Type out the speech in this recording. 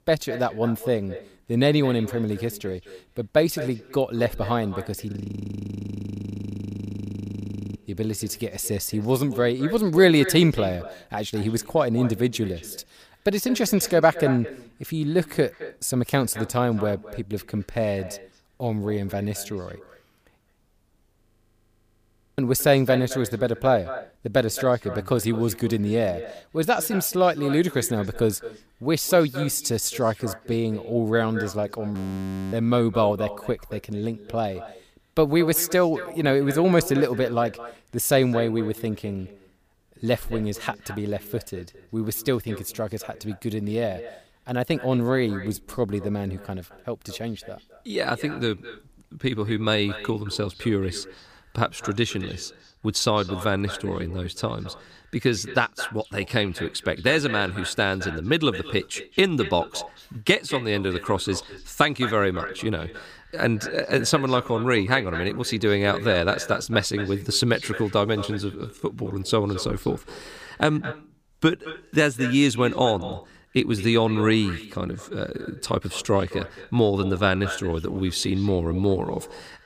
better at that one thing than anyone in Premier League history, but basically got left behind because he the ability to get assists. He wasn't, very, he wasn't really a team player, actually. He was quite an individualist. But it's interesting to go back and if you look at some accounts of the time where people have compared Henry and Van Nistelrooy, point were saying Van Nistelrooy was the better player. The better striker because he was good in the air. Well, that seems slightly ludicrous now because we're so used to strikers being all rounders like Henri. They're mobile, they're quick, they can link play. But we were still, you know, it was almost a little bit like the same way we were thinking left wingers had to be left footed. We were still thinking strikers had to be good in the air. And I think Henri was probably the man who kind of helped to change that. Yeah, I think the people who may call themselves purists, perhaps traditionalists, would side with van nistelrooy in those times because that's what they came to expect there's a man who stands in the middle of the pitch in the box gets on the end of the crosses thank you very much you know and, and someone like henri hang on a minute what's he doing out there that's that's messing with the symmetrical dimensions of, of football and so on and so forth um, but as the years went on it was the henri kind of uh, type of striker more than the van nistelrooy that we've seen more and more of.